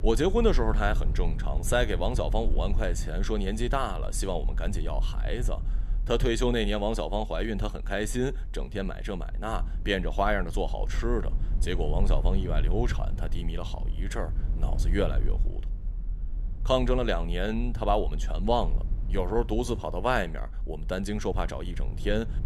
我结婚的时候他还很正常，塞给王小芳五万块钱，说年纪大了，希望我们赶紧要孩子。他退休那年，王小芳怀孕，她很开心，整天买这买那，变着花样的做好吃的。结果王小芳意外流产，她低迷了好一阵，脑子越来越糊涂。抗争了两年，他把我们全忘了。有时候独自跑到外面，我们担惊受怕找一整天